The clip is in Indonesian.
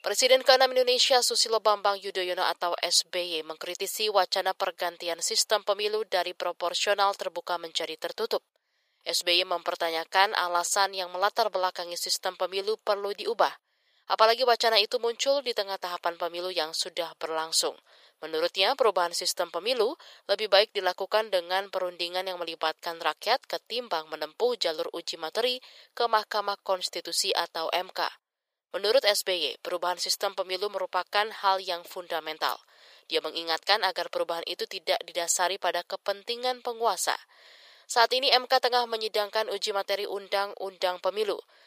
Presiden ke-6 Indonesia Susilo Bambang Yudhoyono atau SBY mengkritisi wacana pergantian sistem pemilu dari proporsional terbuka menjadi tertutup. SBY mempertanyakan alasan yang melatar belakangi sistem pemilu perlu diubah. Apalagi wacana itu muncul di tengah tahapan pemilu yang sudah berlangsung. Menurutnya, perubahan sistem pemilu lebih baik dilakukan dengan perundingan yang melibatkan rakyat ketimbang menempuh jalur uji materi ke Mahkamah Konstitusi atau MK. Menurut SBY, perubahan sistem pemilu merupakan hal yang fundamental. Dia mengingatkan agar perubahan itu tidak didasari pada kepentingan penguasa. Saat ini, MK tengah menyidangkan uji materi undang-undang pemilu,